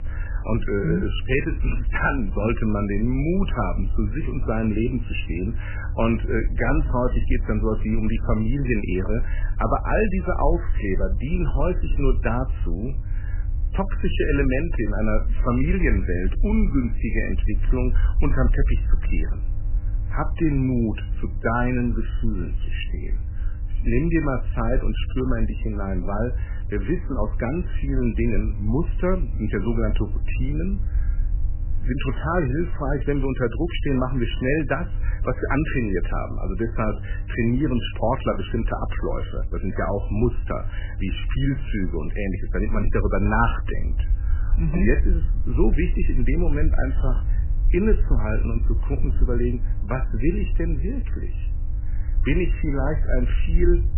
Und äh, hm. spätestens dann sollte man den Mut haben, zu sich und seinem Leben zu stehen. Und äh, ganz häufig geht es dann so wie um die Familienehre. Aber all diese Aufkleber dienen häufig nur dazu toxische Elemente in einer Familienwelt, ungünstige Entwicklung unterm Teppich zu kehren. Hab den Mut, zu deinen Gefühlen zu stehen. Nimm dir mal Zeit und spür mal in dich hinein, weil wir wissen aus ganz vielen Dingen, Muster sind ja sogenannte Routinen, sind total hilfreich, wenn wir unter Druck stehen, machen wir schnell das, was wir antrainiert haben. Also deshalb trainieren Sportler bestimmte Abläufe. Das sind ja auch Muster wie Spielzüge und ähnliches, damit man nicht darüber nachdenkt. Mhm. Und jetzt ist es so wichtig, in dem Moment einfach innezuhalten und zu gucken, zu überlegen, was will ich denn wirklich? Bin ich vielleicht ein viel,